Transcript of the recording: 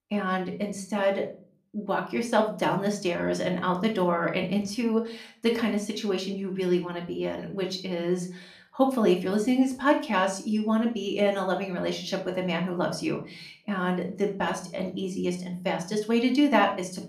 and instead? Walk yourself down the stairs and out the door and into the kind of situation you really want to be in, which is hopefully, if you're listening to this podcast, you want to be in a loving relationship with a man who loves you. And the best and easiest and fastest way to do that is to